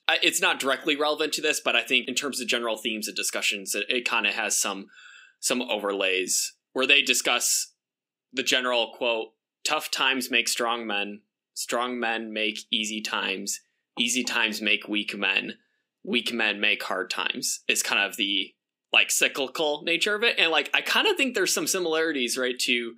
I, it's not directly relevant to this, but I think in terms of general themes and discussions, it, it kind of has some some overlays where they discuss the general quote: "Tough times make strong men. Strong men make easy times. Easy times make weak men. Weak men make hard times." Is kind of the like cyclical nature of it, and like I kind of think there's some similarities right to.